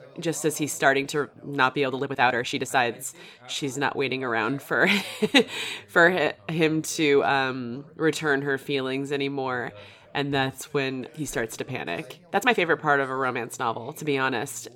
just as he's starting to not be able to live without her she decides she's not waiting around for for him to um, return her feelings anymore and that's when he starts to panic that's my favorite part of a romance novel to be honest